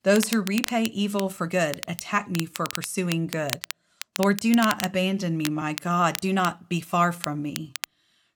Those who repay evil for good attack me for pursuing good. Lord, do not abandon me, my God. Do not be far from me.